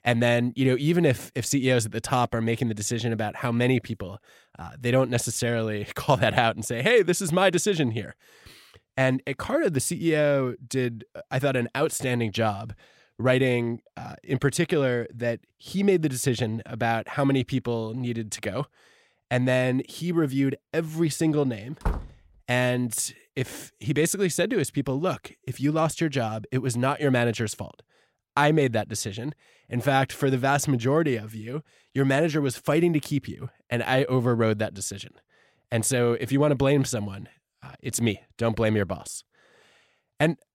and then you know even if, if ceos at the top are making the decision about how many people uh, they don't necessarily call that out and say hey this is my decision here and at Carter, the ceo did i thought an outstanding job Writing uh, in particular that he made the decision about how many people needed to go. And then he reviewed every single name. And if he basically said to his people, look, if you lost your job, it was not your manager's fault. I made that decision. In fact, for the vast majority of you, your manager was fighting to keep you, and I overrode that decision. And so if you want to blame someone, uh, it's me. Don't blame your boss and